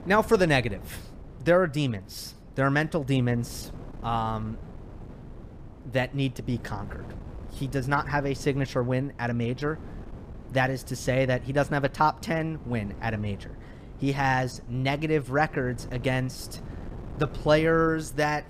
now for the negative there are demons. There are mental demons um, that need to be conquered. He does not have a signature win at a major. That is to say that he doesn't have a top ten win at a major. He has negative records against the players that